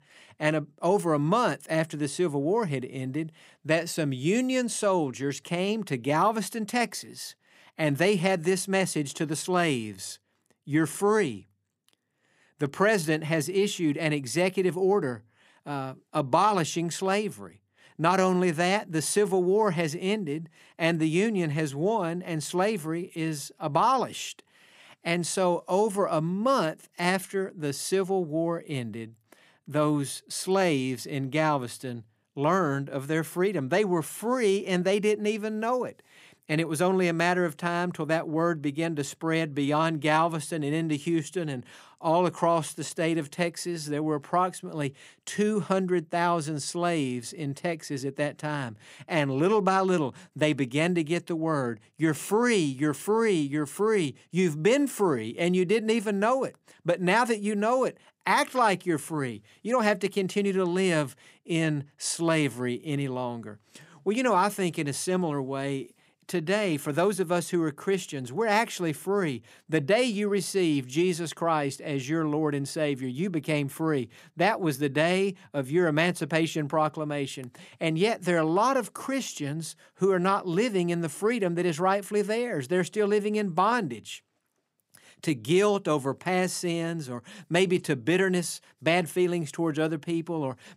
and a, over a month after the Civil War had ended, that some Union soldiers came to Galveston, Texas, and they had this message to the slaves You're free. The President has issued an executive order uh, abolishing slavery. Not only that, the Civil War has ended and the Union has won and slavery is abolished. And so, over a month after the Civil War ended, those slaves in Galveston learned of their freedom. They were free and they didn't even know it. And it was only a matter of time till that word began to spread beyond Galveston and into Houston and all across the state of Texas. There were approximately 200,000 slaves in Texas at that time. And little by little, they began to get the word You're free, you're free, you're free. You've been free, and you didn't even know it. But now that you know it, act like you're free. You don't have to continue to live in slavery any longer. Well, you know, I think in a similar way, Today, for those of us who are Christians, we're actually free. The day you received Jesus Christ as your Lord and Savior, you became free. That was the day of your emancipation proclamation. And yet, there are a lot of Christians who are not living in the freedom that is rightfully theirs. They're still living in bondage to guilt over past sins, or maybe to bitterness, bad feelings towards other people, or